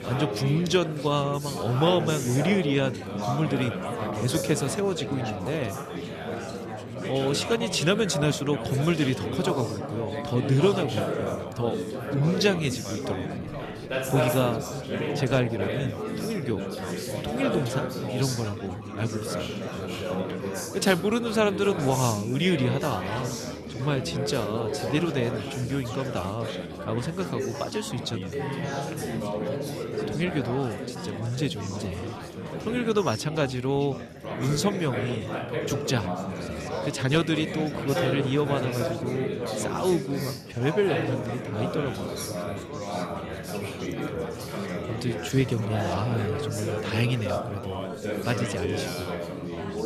완전 궁전과 막 어마어마하게 으리으리한 그 건물들이 계속해서 세워지고 있는데 어, 시간이 지나면 지날수록 건물들이 더 커져가고 있고요, 더 늘어나고 있고요, 더 웅장해지고 있더라고요. 거기가 제가 알기로는 통일교, 무슨 통일동산 이런 거라고 알고 있어요. 그러니까 잘 모르는 사람들은 와, 의리의리하다. 정말 진짜 제대로 된 종교인가보다라고 생각하고 빠질 수 있잖아요. 통일교도 진짜 문제죠, 문제. 통일교도 마찬가지로 문선명이 죽자 그 자녀들이 또그 대를 이어받아 가지고 싸우고 막 별별 영상들이 다 있더라고요. 아무튼 주혜경 님, 아, 정말 다행이네요. 그래도 빠지지 않으시고. 그